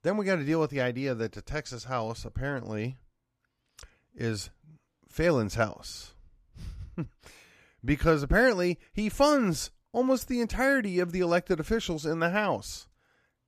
then we got to deal with the idea that the texas house, apparently, is phelan's house. because apparently he funds almost the entirety of the elected officials in the house.